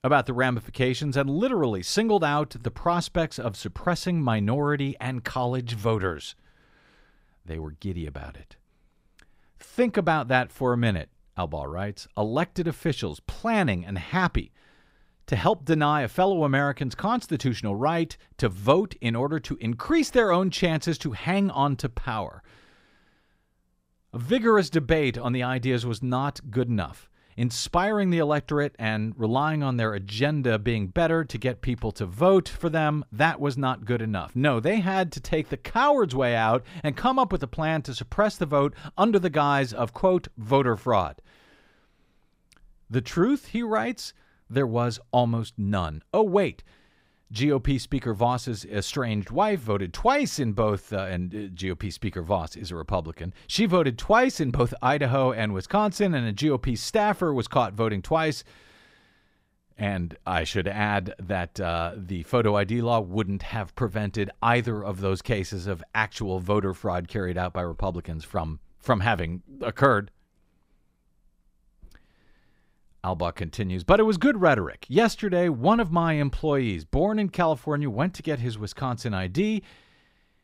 about the ramifications and literally singled out the prospects of suppressing minority and college voters they were giddy about it think about that for a minute alball writes elected officials planning and happy to help deny a fellow american's constitutional right to vote in order to increase their own chances to hang on to power a vigorous debate on the ideas was not good enough Inspiring the electorate and relying on their agenda being better to get people to vote for them, that was not good enough. No, they had to take the coward's way out and come up with a plan to suppress the vote under the guise of quote, voter fraud. The truth, he writes, there was almost none. Oh, wait gop speaker voss's estranged wife voted twice in both uh, and gop speaker voss is a republican she voted twice in both idaho and wisconsin and a gop staffer was caught voting twice and i should add that uh, the photo id law wouldn't have prevented either of those cases of actual voter fraud carried out by republicans from from having occurred alba continues but it was good rhetoric yesterday one of my employees born in california went to get his wisconsin id